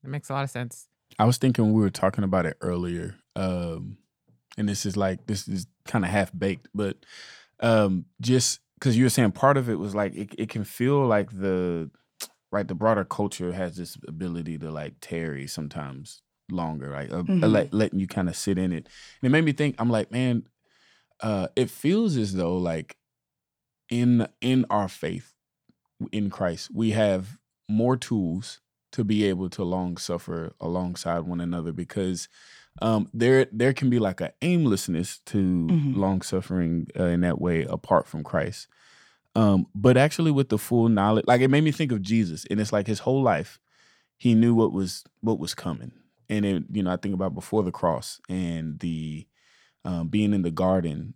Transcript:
it makes a lot of sense i was thinking we were talking about it earlier um, and this is like this is kind of half-baked but um, just because you were saying part of it was like it, it can feel like the right the broader culture has this ability to like tarry sometimes longer right? mm-hmm. like letting you kind of sit in it and it made me think i'm like man uh it feels as though like in in our faith in Christ, we have more tools to be able to long suffer alongside one another because um, there there can be like a aimlessness to mm-hmm. long suffering uh, in that way apart from Christ. Um, but actually, with the full knowledge, like it made me think of Jesus, and it's like his whole life he knew what was what was coming, and it, you know I think about before the cross and the uh, being in the garden